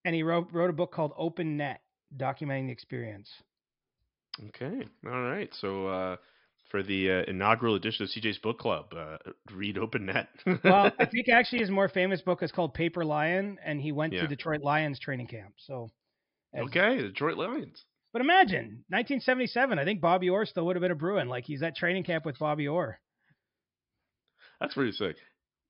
And he wrote wrote a book called Open Net, documenting the experience. Okay. All right. So uh, for the uh, inaugural edition of CJ's book club, uh, read Open Net. well, I think actually his more famous book is called Paper Lion, and he went yeah. to Detroit Lions training camp. So. As... Okay, Detroit Lions. But imagine 1977. I think Bobby Orr still would have been a Bruin, like he's at training camp with Bobby Orr. That's pretty sick.